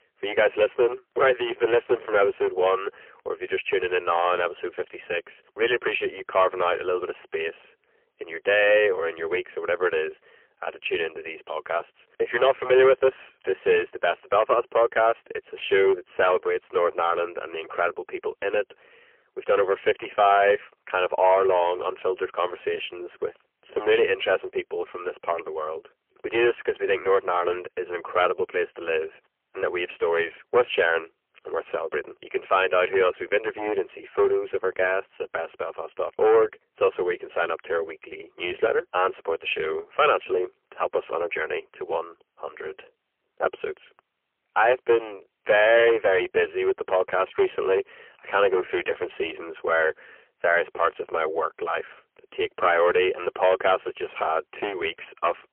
For you guys listening, whether you've been listening from episode one or if you're just tuning in now on episode 56, really appreciate you carving out a little bit of space in your day or in your weeks or whatever it is to tune into these podcasts. If you're not familiar with us, this, this is the Best of Belfast podcast. It's a show that celebrates Northern Ireland and the incredible people in it. We've done over 55 kind of hour long, unfiltered conversations with some really interesting people from this part of the world. We do this because we think Northern Ireland is an incredible place to live. And that we have stories worth sharing and worth celebrating you can find out who else we've interviewed and see photos of our guests at bestbelfast.org. it's also where you can sign up to our weekly newsletter and support the show financially to help us on our journey to 100 episodes i've been very very busy with the podcast recently i kind of go through different seasons where various parts of my work life take priority and the podcast has just had two weeks of